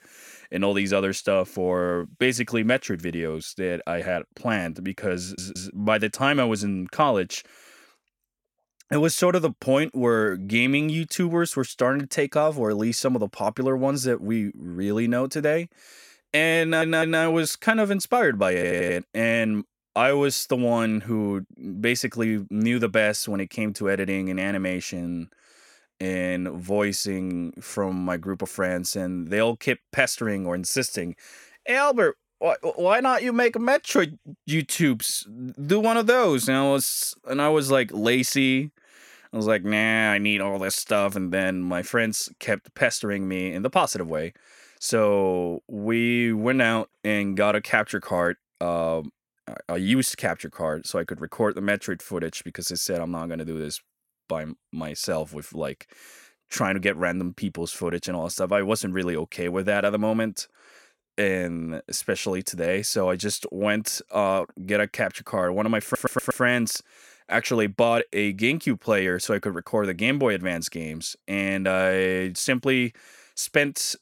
And all these other stuff, or basically metric videos that I had planned. Because by the time I was in college, it was sort of the point where gaming YouTubers were starting to take off, or at least some of the popular ones that we really know today. And I was kind of inspired by it. And I was the one who basically knew the best when it came to editing and animation and voicing from my group of friends. And they all kept pestering or insisting. Hey albert why, why not you make a metroid youtube's do one of those and i was, and I was like lacy i was like nah i need all this stuff and then my friends kept pestering me in the positive way so we went out and got a capture card uh, a used capture card so i could record the metroid footage because they said i'm not going to do this by myself with like trying to get random people's footage and all stuff i wasn't really okay with that at the moment And especially today. So I just went uh get a capture card. One of my friends actually bought a GameCube player so I could record the Game Boy Advance games. And I simply spent